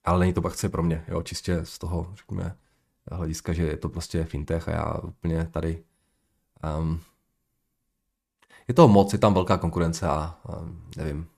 ale není to chce pro mě, jo, čistě z toho říkujeme, hlediska, že je to prostě fintech a já úplně tady... Um, je to moc, je tam velká konkurence a nevím,